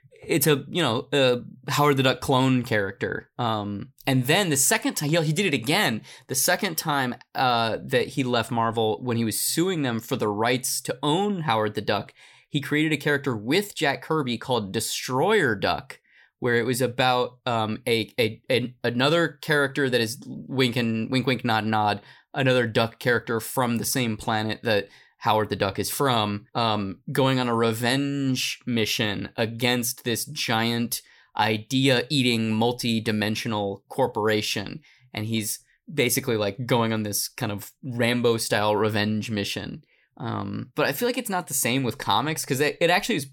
it's a you know a Howard the Duck clone character, um and then the second time you know, he did it again the second time uh, that he left Marvel when he was suing them for the rights to own Howard the Duck, he created a character with Jack Kirby called Destroyer Duck, where it was about um, a, a a another character that is winkin wink wink nod nod another duck character from the same planet that. Howard the Duck is from um, going on a revenge mission against this giant idea-eating, multi-dimensional corporation, and he's basically like going on this kind of Rambo-style revenge mission. Um, but I feel like it's not the same with comics because it, it actually is